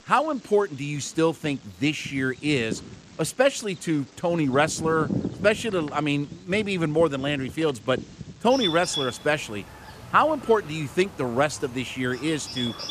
how important do you still think this year is especially to tony wrestler especially to i mean maybe even more than landry fields but Tony wrestler especially how important do you think the rest of this year is to